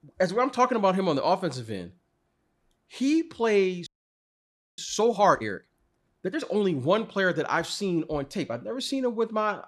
as, as I'm talking about him on the offensive end, he plays so hard, Eric, that there's only one player that I've seen on tape. I've never seen him with my,